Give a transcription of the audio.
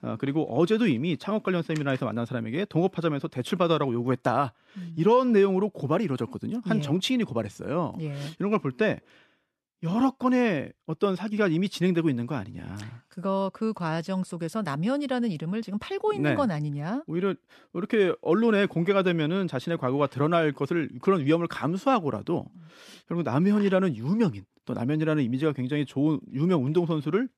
어, 그리고 어제도 이미 창업 관련 세미나에서 만난 사람에게 동업하자면서 대출 받아라고 요구했다 음. 이런 내용으로 고발이 이루어졌거든요. 한 예. 정치인이 고발했어요. 예. 이런 걸볼 때. 여러 건의 어떤 사기가 이미 진행되고 있는 거 아니냐. 그거그 과정 속에서 남현이라는 이름을 지금 팔고 있는 네. 건 아니냐. 오히려 이렇게 언론에 공개가 되면 은 자신의 과거가 드러날 것을 그런 위험을 감수하고라도 음. 결국 남현이라는 유명인 또 남현이라는 이미지가 굉장히 좋은 유명 운동선수를